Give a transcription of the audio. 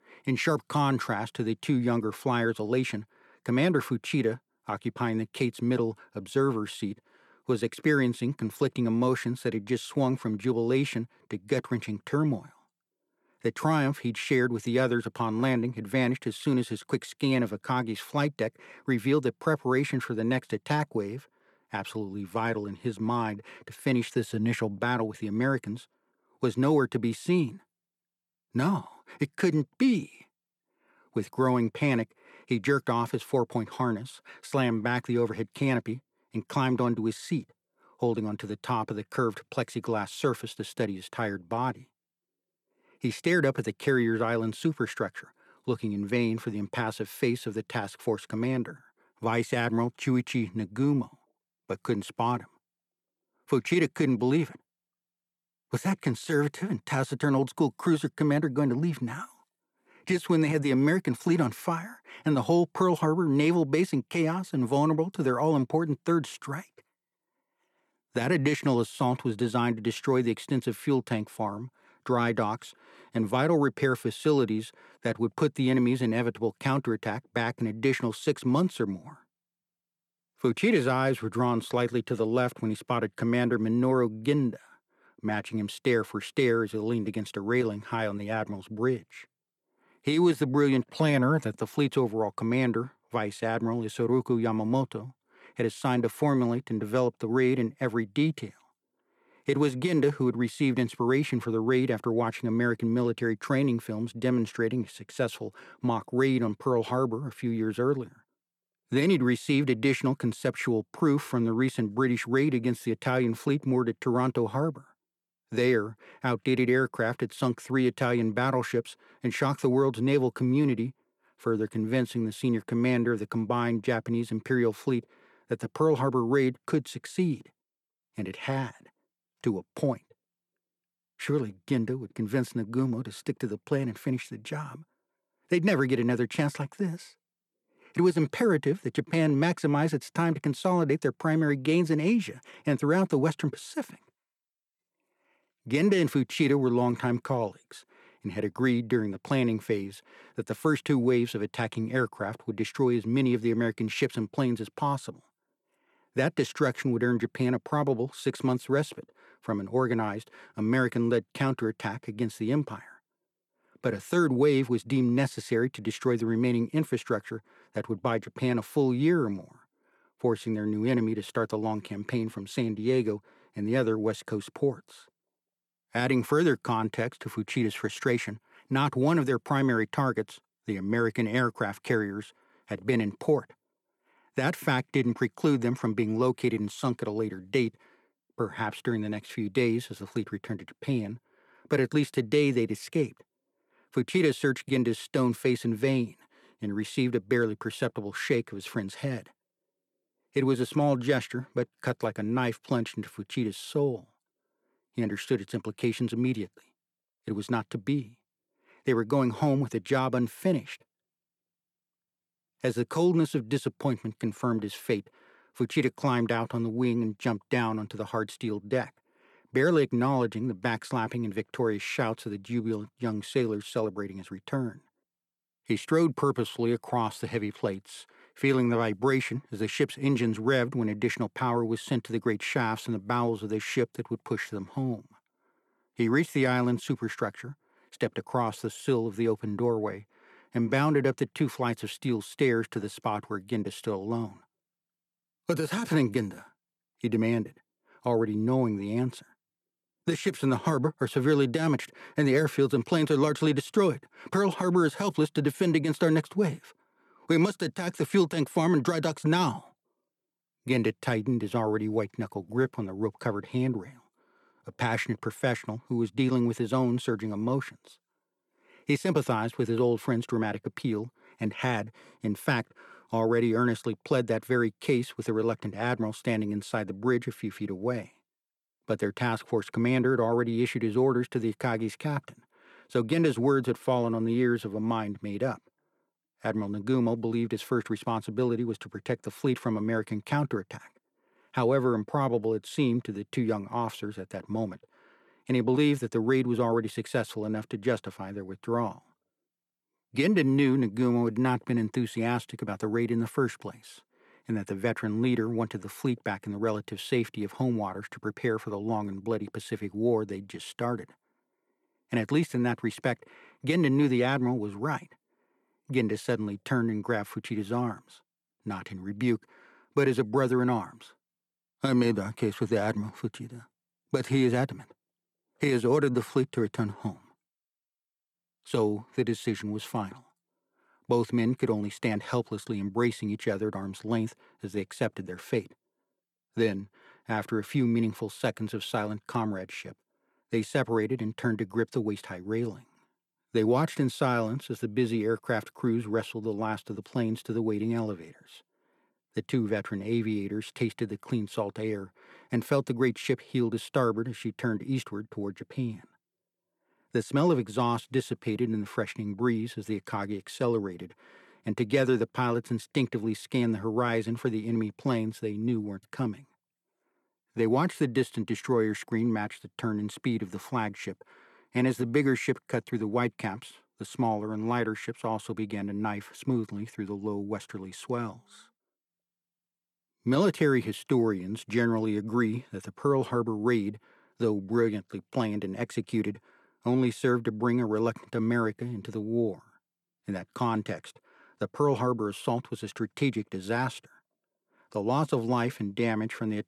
in sharp contrast to the two younger flyers elation, Commander Fuchida, occupying the Kate's middle observer seat, was experiencing conflicting emotions that had just swung from jubilation to gut wrenching turmoil. The triumph he'd shared with the others upon landing had vanished as soon as his quick scan of Akagi's flight deck revealed that preparation for the next attack wave, absolutely vital in his mind to finish this initial battle with the Americans, was nowhere to be seen. No, it couldn't be. With growing panic, he jerked off his four-point harness, slammed back the overhead canopy, and climbed onto his seat, holding onto the top of the curved plexiglass surface to steady his tired body. He stared up at the Carrier's Island superstructure, looking in vain for the impassive face of the Task Force commander, Vice Admiral Chuichi Nagumo, but couldn't spot him. Fuchida couldn't believe it. Was that conservative and taciturn old-school cruiser commander going to leave now? Just when they had the American fleet on fire and the whole Pearl Harbor naval base in chaos and vulnerable to their all important third strike? That additional assault was designed to destroy the extensive fuel tank farm, dry docks, and vital repair facilities that would put the enemy's inevitable counterattack back an additional six months or more. Fuchida's eyes were drawn slightly to the left when he spotted Commander Minoru Ginda, matching him stare for stare as he leaned against a railing high on the Admiral's bridge. He was the brilliant planner that the fleet's overall commander, Vice Admiral Isoruku Yamamoto, had assigned to formulate and develop the raid in every detail. It was Ginda who had received inspiration for the raid after watching American military training films demonstrating a successful mock raid on Pearl Harbor a few years earlier. Then he'd received additional conceptual proof from the recent British raid against the Italian fleet moored at to Toronto Harbor. There, outdated aircraft had sunk three Italian battleships and shocked the world's naval community, further convincing the senior commander of the combined Japanese Imperial Fleet that the Pearl Harbor raid could succeed. And it had, to a point. Surely Ginda would convince Nagumo to stick to the plan and finish the job. They'd never get another chance like this. It was imperative that Japan maximize its time to consolidate their primary gains in Asia and throughout the Western Pacific. Genda and Fuchida were longtime colleagues, and had agreed during the planning phase that the first two waves of attacking aircraft would destroy as many of the American ships and planes as possible. That destruction would earn Japan a probable six months' respite from an organized, American-led counterattack against the Empire. But a third wave was deemed necessary to destroy the remaining infrastructure that would buy Japan a full year or more, forcing their new enemy to start the long campaign from San Diego and the other West Coast ports. Adding further context to Fuchida's frustration, not one of their primary targets, the American aircraft carriers, had been in port. That fact didn't preclude them from being located and sunk at a later date, perhaps during the next few days as the fleet returned to Japan, but at least today they'd escaped. Fuchida searched Ginda's stone face in vain and received a barely perceptible shake of his friend's head. It was a small gesture, but cut like a knife plunged into Fuchida's soul. He understood its implications immediately. It was not to be. They were going home with a job unfinished. As the coldness of disappointment confirmed his fate, Fuchida climbed out on the wing and jumped down onto the hard steel deck, barely acknowledging the backslapping and victorious shouts of the jubilant young sailors celebrating his return. He strode purposefully across the heavy plates. Feeling the vibration as the ship's engines revved when additional power was sent to the great shafts in the bowels of the ship that would push them home. He reached the island superstructure, stepped across the sill of the open doorway, and bounded up the two flights of steel stairs to the spot where Ginda stood alone. What is happening, Ginda? he demanded, already knowing the answer. The ships in the harbor are severely damaged, and the airfields and planes are largely destroyed. Pearl Harbor is helpless to defend against our next wave. We must attack the fuel tank farm and dry docks now. Genda tightened his already white-knuckled grip on the rope-covered handrail, a passionate professional who was dealing with his own surging emotions. He sympathized with his old friend's dramatic appeal and had, in fact, already earnestly pled that very case with the reluctant admiral standing inside the bridge a few feet away. But their task force commander had already issued his orders to the Akagi's captain, so Genda's words had fallen on the ears of a mind made up. Admiral Nagumo believed his first responsibility was to protect the fleet from American counterattack, however improbable it seemed to the two young officers at that moment, and he believed that the raid was already successful enough to justify their withdrawal. Gendon knew Nagumo had not been enthusiastic about the raid in the first place, and that the veteran leader wanted the fleet back in the relative safety of home waters to prepare for the long and bloody Pacific War they'd just started. And at least in that respect, Gendon knew the Admiral was right. Ginda suddenly turned and grabbed Fujita's arms, not in rebuke, but as a brother in arms. I made that case with the Admiral Fujita. But he is adamant. He has ordered the fleet to return home. So the decision was final. Both men could only stand helplessly embracing each other at arm's length as they accepted their fate. Then, after a few meaningful seconds of silent comradeship, they separated and turned to grip the waist high railing. They watched in silence as the busy aircraft crews wrestled the last of the planes to the waiting elevators. The two veteran aviators tasted the clean salt air and felt the great ship heel to starboard as she turned eastward toward Japan. The smell of exhaust dissipated in the freshening breeze as the Akagi accelerated, and together the pilots instinctively scanned the horizon for the enemy planes they knew weren't coming. They watched the distant destroyer screen match the turn and speed of the flagship. And as the bigger ship cut through the whitecaps, the smaller and lighter ships also began to knife smoothly through the low westerly swells. Military historians generally agree that the Pearl Harbor raid, though brilliantly planned and executed, only served to bring a reluctant America into the war. In that context, the Pearl Harbor assault was a strategic disaster. The loss of life and damage from the